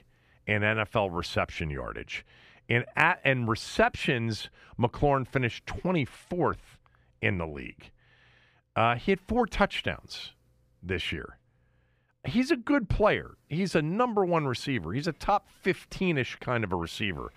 in NFL reception yardage. And, at, and receptions, McLaurin finished 24th in the league. Uh, he had four touchdowns this year. He's a good player. He's a number one receiver. He's a top 15 ish kind of a receiver.